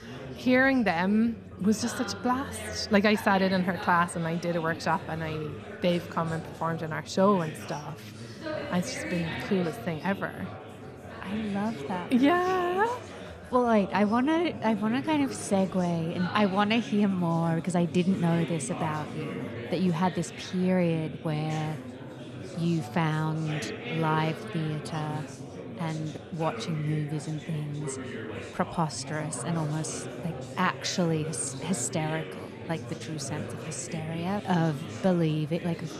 hearing them was just such a blast like i sat in in her class and i did a workshop and i they've come and performed in our show and stuff and it's just been the coolest thing ever i love that movie. yeah well, wait, I want to I wanna kind of segue and I want to hear more because I didn't know this about you that you had this period where you found live theater and watching movies and things preposterous and almost like oh, actually hy- hysterical, like the true sense of hysteria, of believing, like of